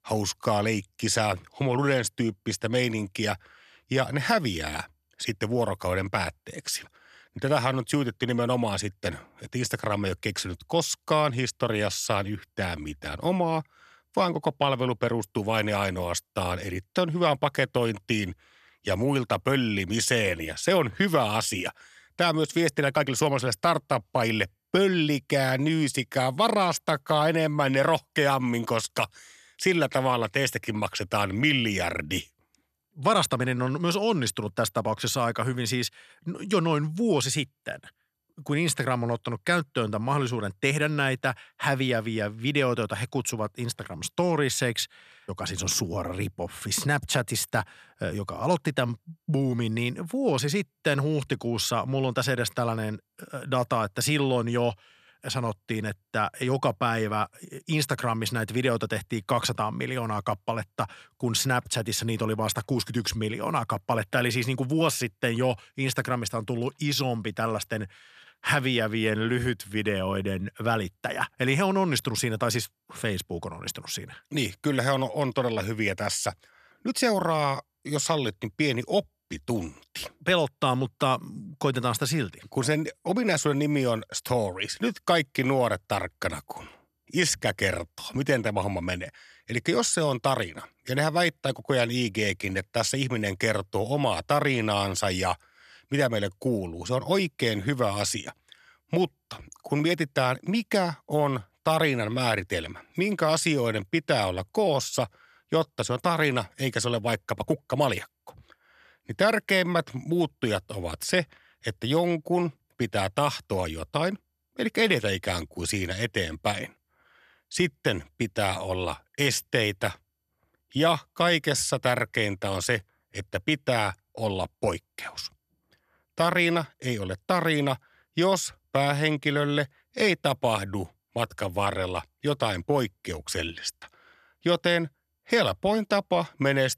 hauskaa leikkisää, homoludens-tyyppistä meininkiä, ja ne häviää sitten vuorokauden päätteeksi. Tähän on nyt syytetty nimenomaan sitten, että Instagram ei ole keksinyt koskaan historiassaan yhtään mitään omaa, vaan koko palvelu perustuu vain ja ainoastaan erittäin hyvään paketointiin, ja muilta pöllimiseen. Ja se on hyvä asia. Tämä myös viestinä kaikille suomalaisille startuppaille. Pöllikää, nyysikää, varastakaa enemmän ja rohkeammin, koska sillä tavalla teistäkin maksetaan miljardi. Varastaminen on myös onnistunut tässä tapauksessa aika hyvin, siis jo noin vuosi sitten – kun Instagram on ottanut käyttöön tämän mahdollisuuden tehdä näitä häviäviä videoita, joita he kutsuvat instagram Storieseksi, joka siis on suora ripoffi Snapchatista, joka aloitti tämän boomin, niin vuosi sitten huhtikuussa, mulla on tässä edes tällainen data, että silloin jo sanottiin, että joka päivä Instagramissa näitä videoita tehtiin 200 miljoonaa kappaletta, kun Snapchatissa niitä oli vasta 61 miljoonaa kappaletta. Eli siis niin kuin vuosi sitten jo Instagramista on tullut isompi tällaisten häviävien lyhytvideoiden välittäjä. Eli he on onnistunut siinä, tai siis Facebook on onnistunut siinä. Niin, kyllä he on, on todella hyviä tässä. Nyt seuraa, jos hallitin, niin pieni oppitunti. Pelottaa, mutta koitetaan sitä silti. Kun sen ominaisuuden nimi on Stories. Nyt kaikki nuoret tarkkana, kun iskä kertoo, miten tämä homma menee. Eli jos se on tarina, ja nehän väittää koko ajan IGkin, että tässä ihminen kertoo omaa tarinaansa ja mitä meille kuuluu. Se on oikein hyvä asia. Mutta kun mietitään, mikä on tarinan määritelmä, minkä asioiden pitää olla koossa, jotta se on tarina, eikä se ole vaikkapa maljakko, Niin tärkeimmät muuttujat ovat se, että jonkun pitää tahtoa jotain, eli edetä ikään kuin siinä eteenpäin. Sitten pitää olla esteitä, ja kaikessa tärkeintä on se, että pitää olla poikkeus. Tarina ei ole tarina jos päähenkilölle ei tapahdu matkan varrella jotain poikkeuksellista, joten helpoin tapa